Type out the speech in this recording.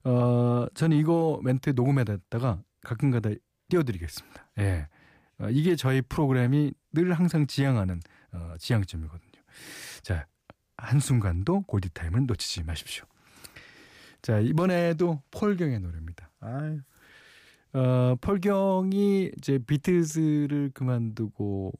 저는 이거 멘트에 녹음해 놨다가 가끔가다 띄워드리겠습니다. 예. 어, 이게 저희 프로그램이 늘 항상 지향하는 어~ 지향점이거든요. 자~ 한순간도 골디타임을 놓치지 마십시오. 자~ 이번에도 폴경의 노래입니다. 아유. 어, 폴 경이 이제 비틀즈를 그만두고